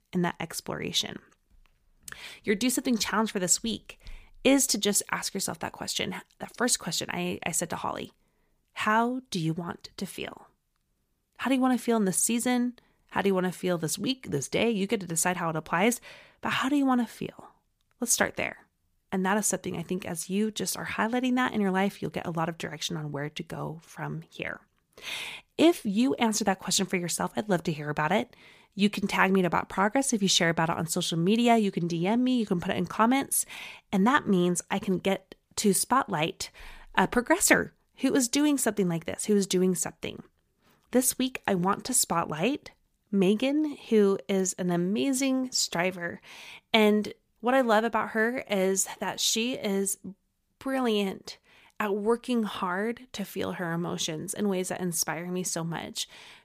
in that exploration. Your do something challenge for this week. Is to just ask yourself that question. The first question I, I said to Holly, how do you want to feel? How do you want to feel in this season? How do you want to feel this week, this day? You get to decide how it applies, but how do you want to feel? Let's start there. And that is something I think as you just are highlighting that in your life, you'll get a lot of direction on where to go from here if you answer that question for yourself i'd love to hear about it you can tag me at about progress if you share about it on social media you can dm me you can put it in comments and that means i can get to spotlight a progressor who is doing something like this who is doing something this week i want to spotlight megan who is an amazing striver and what i love about her is that she is brilliant at working hard to feel her emotions in ways that inspire me so much